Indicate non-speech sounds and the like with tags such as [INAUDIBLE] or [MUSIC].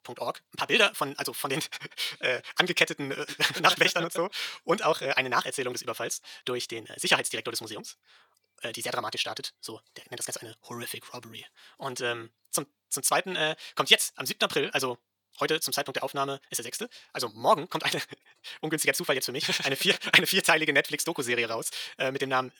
ein paar Bilder von, also von den [LAUGHS] äh, angeketteten äh, [LAUGHS] Nachtwächtern und so. Und auch äh, eine Nacherzählung des Überfalls durch den äh, Sicherheitsdirektor des Museums, äh, die sehr dramatisch startet. So, der nennt das Ganze eine Horrific Robbery. Und ähm, zum, zum zweiten, äh, kommt jetzt am 7. April, also heute zum Zeitpunkt der Aufnahme, ist der 6. Also morgen kommt ein [LAUGHS] ungünstiger Zufall jetzt für mich, eine, vier, eine vierteilige Netflix-Doku-Serie raus äh, mit dem Namen